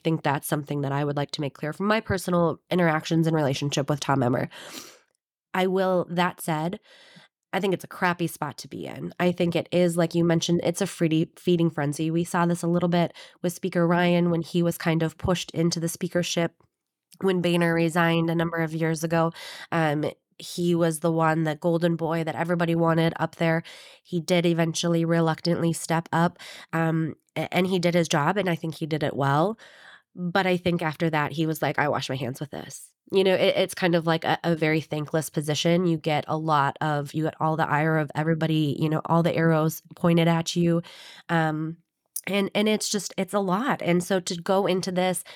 think that's something that i would like to make clear from my personal interactions and relationship with tom emmer i will that said i think it's a crappy spot to be in i think it is like you mentioned it's a free feeding frenzy we saw this a little bit with speaker ryan when he was kind of pushed into the speakership When Boehner resigned a number of years ago, um, he was the one, the golden boy that everybody wanted up there. He did eventually reluctantly step up. Um, and he did his job and I think he did it well. But I think after that he was like, I wash my hands with this. You know, it's kind of like a, a very thankless position. You get a lot of you get all the ire of everybody, you know, all the arrows pointed at you. Um and, and it's just it's a lot, and so to go into this